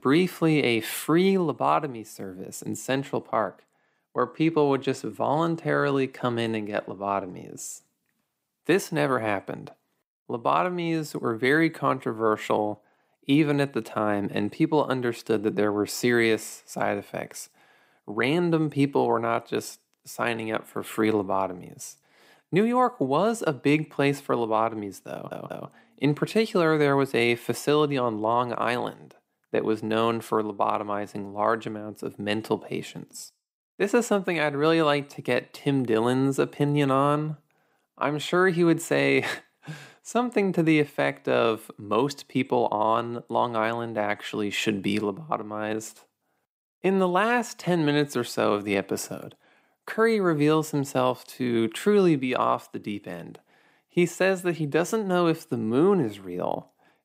briefly a free lobotomy service in Central Park where people would just voluntarily come in and get lobotomies. This never happened. Lobotomies were very controversial, even at the time, and people understood that there were serious side effects. Random people were not just signing up for free lobotomies. New York was a big place for lobotomies, though. In particular, there was a facility on Long Island that was known for lobotomizing large amounts of mental patients. This is something I'd really like to get Tim Dillon's opinion on. I'm sure he would say something to the effect of most people on Long Island actually should be lobotomized. In the last 10 minutes or so of the episode, Curry reveals himself to truly be off the deep end. He says that he doesn't know if the moon is real